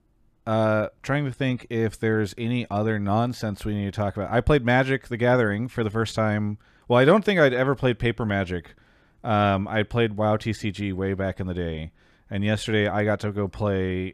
uh, trying to think if there's any other nonsense we need to talk about. I played Magic: The Gathering for the first time. Well, I don't think I'd ever played paper magic. Um, I played WoW TCG way back in the day. And yesterday, I got to go play